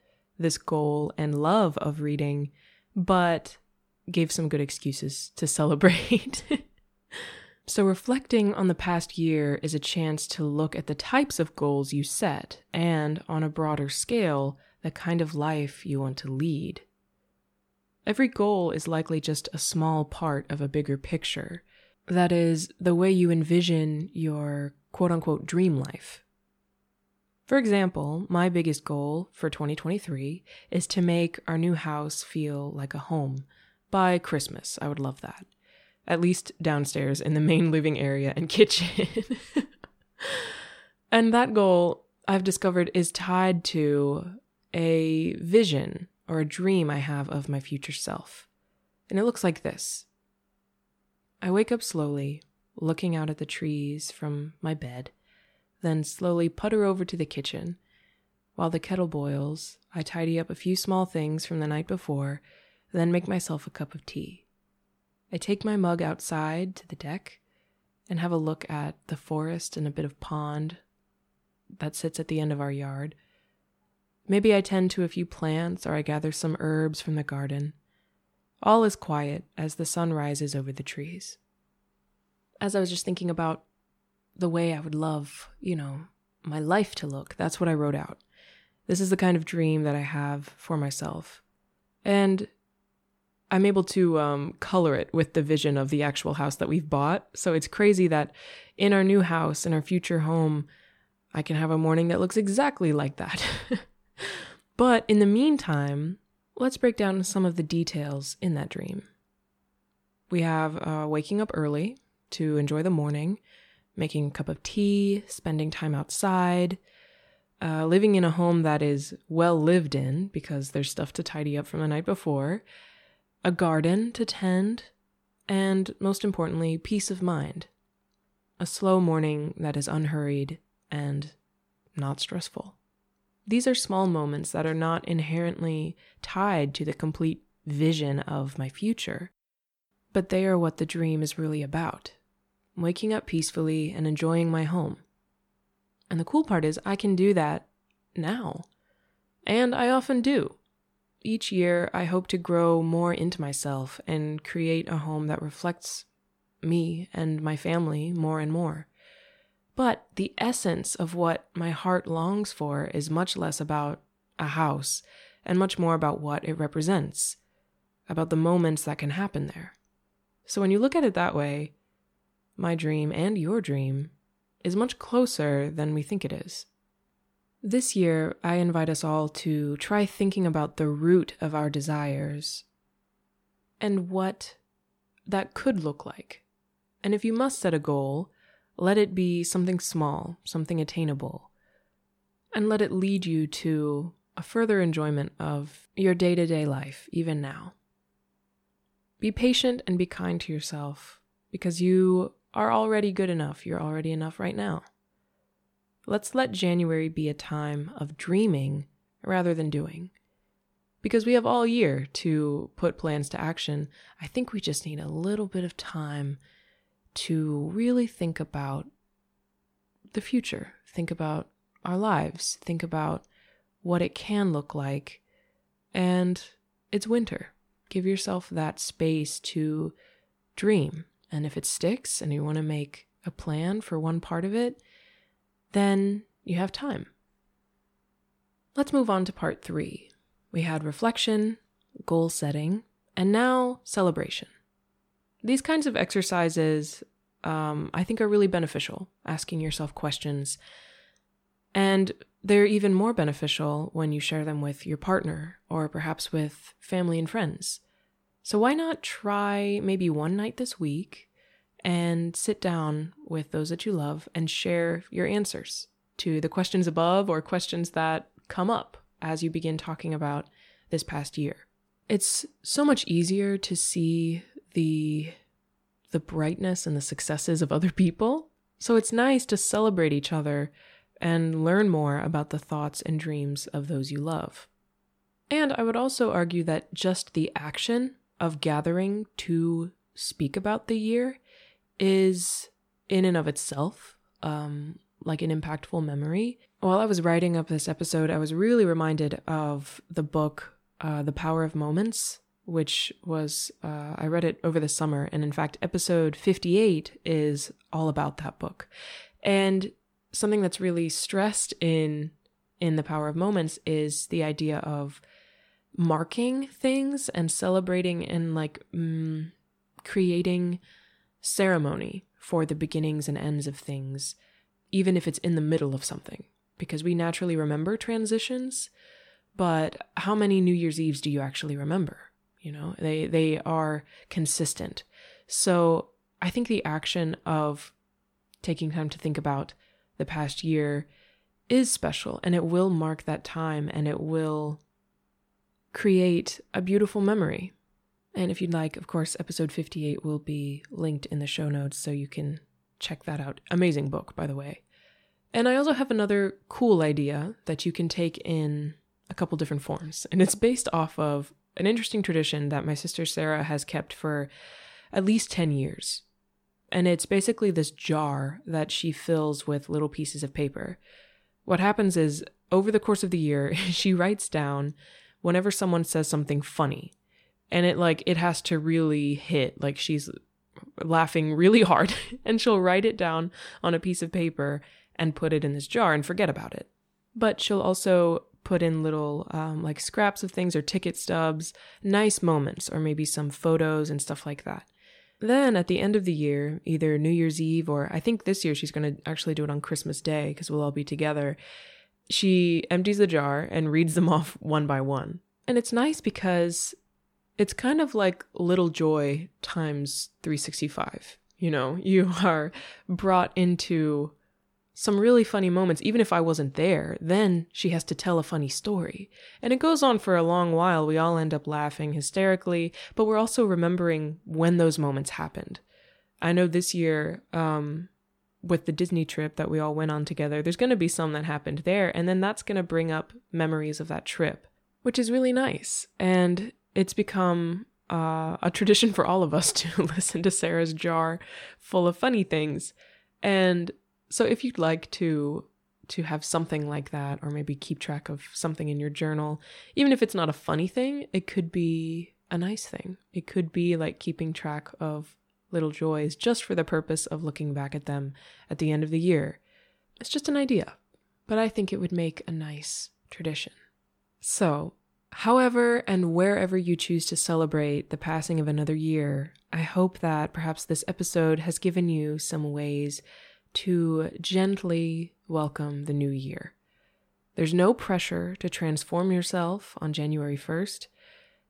this goal and love of reading, but gave some good excuses to celebrate. so, reflecting on the past year is a chance to look at the types of goals you set and, on a broader scale, the kind of life you want to lead. Every goal is likely just a small part of a bigger picture. That is the way you envision your quote unquote dream life. For example, my biggest goal for 2023 is to make our new house feel like a home by Christmas. I would love that. At least downstairs in the main living area and kitchen. and that goal, I've discovered, is tied to a vision. Or a dream I have of my future self. And it looks like this I wake up slowly, looking out at the trees from my bed, then slowly putter over to the kitchen. While the kettle boils, I tidy up a few small things from the night before, then make myself a cup of tea. I take my mug outside to the deck and have a look at the forest and a bit of pond that sits at the end of our yard. Maybe I tend to a few plants or I gather some herbs from the garden. All is quiet as the sun rises over the trees. As I was just thinking about the way I would love, you know, my life to look, that's what I wrote out. This is the kind of dream that I have for myself. And I'm able to um, color it with the vision of the actual house that we've bought. So it's crazy that in our new house, in our future home, I can have a morning that looks exactly like that. But in the meantime, let's break down some of the details in that dream. We have uh, waking up early to enjoy the morning, making a cup of tea, spending time outside, uh, living in a home that is well lived in because there's stuff to tidy up from the night before, a garden to tend, and most importantly, peace of mind. A slow morning that is unhurried and not stressful. These are small moments that are not inherently tied to the complete vision of my future, but they are what the dream is really about waking up peacefully and enjoying my home. And the cool part is, I can do that now. And I often do. Each year, I hope to grow more into myself and create a home that reflects me and my family more and more. But the essence of what my heart longs for is much less about a house and much more about what it represents, about the moments that can happen there. So when you look at it that way, my dream and your dream is much closer than we think it is. This year, I invite us all to try thinking about the root of our desires and what that could look like. And if you must set a goal, let it be something small, something attainable, and let it lead you to a further enjoyment of your day to day life, even now. Be patient and be kind to yourself because you are already good enough. You're already enough right now. Let's let January be a time of dreaming rather than doing. Because we have all year to put plans to action, I think we just need a little bit of time. To really think about the future, think about our lives, think about what it can look like. And it's winter. Give yourself that space to dream. And if it sticks and you want to make a plan for one part of it, then you have time. Let's move on to part three. We had reflection, goal setting, and now celebration. These kinds of exercises, um, I think, are really beneficial, asking yourself questions. And they're even more beneficial when you share them with your partner or perhaps with family and friends. So, why not try maybe one night this week and sit down with those that you love and share your answers to the questions above or questions that come up as you begin talking about this past year? It's so much easier to see. The, the brightness and the successes of other people. So it's nice to celebrate each other and learn more about the thoughts and dreams of those you love. And I would also argue that just the action of gathering to speak about the year is, in and of itself, um, like an impactful memory. While I was writing up this episode, I was really reminded of the book, uh, The Power of Moments. Which was, uh, I read it over the summer. And in fact, episode 58 is all about that book. And something that's really stressed in, in The Power of Moments is the idea of marking things and celebrating and like mm, creating ceremony for the beginnings and ends of things, even if it's in the middle of something. Because we naturally remember transitions, but how many New Year's Eve's do you actually remember? You know, they they are consistent. So I think the action of taking time to think about the past year is special and it will mark that time and it will create a beautiful memory. And if you'd like, of course, episode fifty-eight will be linked in the show notes, so you can check that out. Amazing book, by the way. And I also have another cool idea that you can take in a couple different forms. And it's based off of an interesting tradition that my sister sarah has kept for at least 10 years and it's basically this jar that she fills with little pieces of paper what happens is over the course of the year she writes down whenever someone says something funny and it like it has to really hit like she's laughing really hard and she'll write it down on a piece of paper and put it in this jar and forget about it but she'll also put in little um, like scraps of things or ticket stubs nice moments or maybe some photos and stuff like that then at the end of the year either new year's eve or i think this year she's going to actually do it on christmas day because we'll all be together she empties the jar and reads them off one by one and it's nice because it's kind of like little joy times 365 you know you are brought into some really funny moments. Even if I wasn't there, then she has to tell a funny story, and it goes on for a long while. We all end up laughing hysterically, but we're also remembering when those moments happened. I know this year, um, with the Disney trip that we all went on together, there's going to be some that happened there, and then that's going to bring up memories of that trip, which is really nice. And it's become uh, a tradition for all of us to listen to Sarah's jar, full of funny things, and so if you'd like to to have something like that or maybe keep track of something in your journal even if it's not a funny thing it could be a nice thing it could be like keeping track of little joys just for the purpose of looking back at them at the end of the year it's just an idea but i think it would make a nice tradition so however and wherever you choose to celebrate the passing of another year i hope that perhaps this episode has given you some ways to gently welcome the new year. There's no pressure to transform yourself on January 1st,